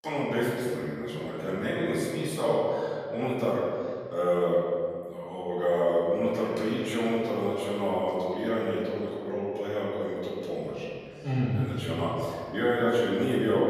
besmisleni, znaš, onak, ja ne vidim smisao unutar, uh, ovoga, unutar priče, unutar, znači, ono, avanturiranja i tog nekog roleplaya u kojem mi to pomaže. Mm. Znači, ono, bio je, znači, nije bio, uh, uh,